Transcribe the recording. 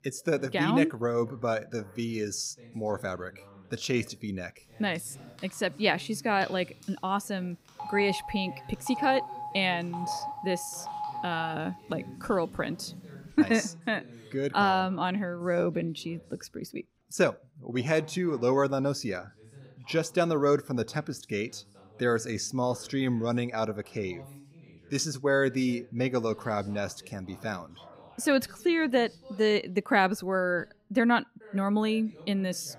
it's the the v neck robe but the v is more fabric the chased v neck nice except yeah she's got like an awesome grayish pink pixie cut and this uh like curl print nice good call. um on her robe and she looks pretty sweet so we head to lower lanosia just down the road from the tempest gate, there is a small stream running out of a cave. This is where the megalo crab nest can be found, so it's clear that the, the crabs were they're not normally in this